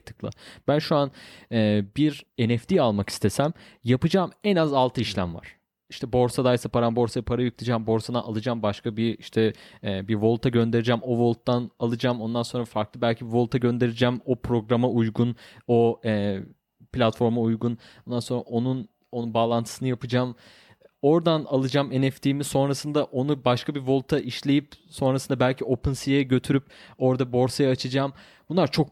tıkla ben şu an e, bir NFT almak istesem yapacağım en az 6 işlem var. İşte borsadaysa paran borsaya para yükleyeceğim borsana alacağım başka bir işte e, bir volta göndereceğim o volttan alacağım ondan sonra farklı belki volta göndereceğim o programa uygun o e, platforma uygun ondan sonra onun onun bağlantısını yapacağım oradan alacağım NFT'mi sonrasında onu başka bir volta işleyip sonrasında belki OpenSea'ye götürüp orada borsaya açacağım bunlar çok